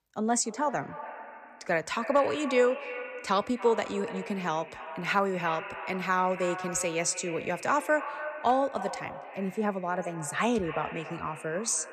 unless you tell them. You gotta talk about what you do. Tell people that you you can help and how you help and how they can say yes to what you have to offer. All of the time, and if you have a lot of anxiety about making offers,